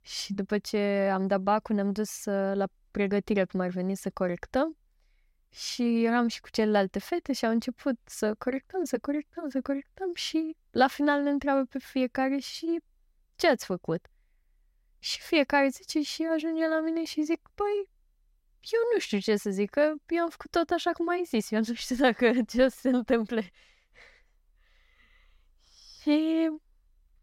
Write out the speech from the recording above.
Și după ce am dat bacul, ne-am dus la pregătire cum ar veni să corectăm. Și eram și cu celelalte fete și au început să corectăm, să corectăm, să corectăm și la final ne întreabă pe fiecare și ce ați făcut? Și fiecare zice și ajunge la mine și zic, păi, eu nu știu ce să zic, că eu am făcut tot așa cum ai zis, eu nu știu dacă ce o să se întâmple. și...